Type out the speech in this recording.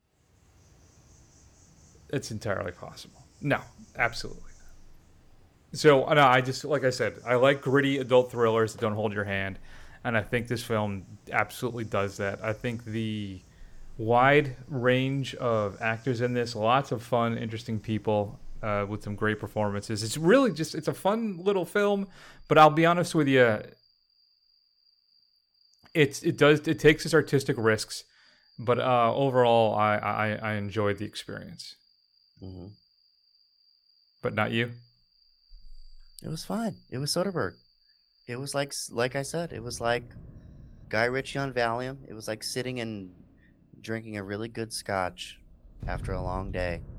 it's entirely possible no absolutely not so no, i just like i said i like gritty adult thrillers that don't hold your hand and i think this film absolutely does that i think the wide range of actors in this lots of fun interesting people uh, with some great performances it's really just it's a fun little film but i'll be honest with you it it does it takes its artistic risks, but uh, overall, I, I, I enjoyed the experience. Mm-hmm. But not you. It was fun. It was Soderbergh. It was like like I said. It was like Guy Ritchie on Valium. It was like sitting and drinking a really good scotch after a long day.